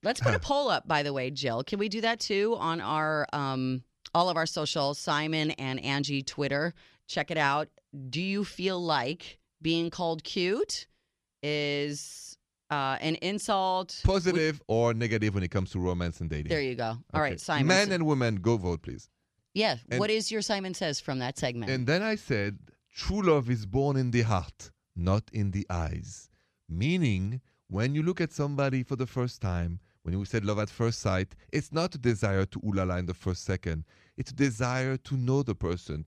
let's put a poll up by the way jill can we do that too on our um, all of our socials, Simon and Angie, Twitter, check it out. Do you feel like being called cute is uh, an insult? Positive would... or negative when it comes to romance and dating. There you go. Okay. All right, Simon. Men so... and women, go vote, please. Yeah. And what is your Simon says from that segment? And then I said, true love is born in the heart, not in the eyes. Meaning, when you look at somebody for the first time, when we said love at first sight it's not a desire to ulala in the first second it's a desire to know the person